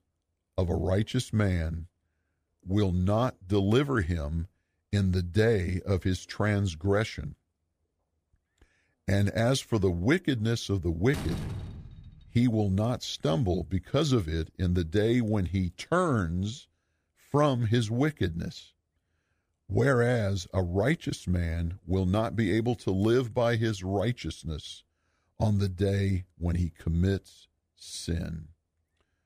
of a righteous man will not deliver him in the day of his transgression. And as for the wickedness of the wicked, he will not stumble because of it in the day when he turns from his wickedness. Whereas a righteous man will not be able to live by his righteousness on the day when he commits sin.